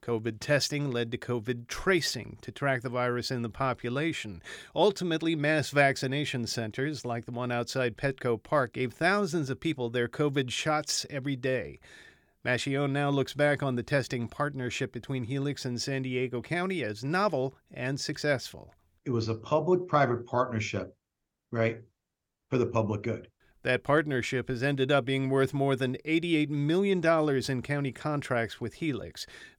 COVID testing led to COVID tracing to track the virus in the population. Ultimately, mass vaccination centers like the one outside Petco Park gave thousands of people their COVID shots every day. Mashione now looks back on the testing partnership between Helix and San Diego County as novel and successful. It was a public private partnership, right, for the public good. That partnership has ended up being worth more than $88 million in county contracts with Helix.